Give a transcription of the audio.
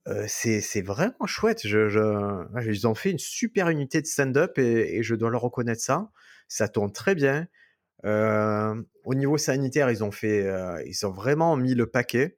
c'est, c'est vraiment chouette. Je, je, ils ont fait une super unité de stand-up et, et je dois leur reconnaître ça. Ça tourne très bien. Euh, au niveau sanitaire, ils ont fait, euh, ils ont vraiment mis le paquet.